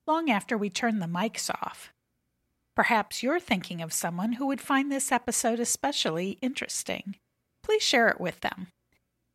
long after we turn the mics off perhaps you're thinking of someone who would find this episode especially interesting please share it with them